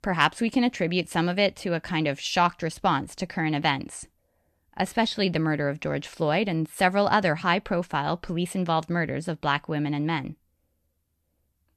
Perhaps we can attribute some of it to a kind of shocked response to current events, especially the murder of George Floyd and several other high profile police involved murders of black women and men.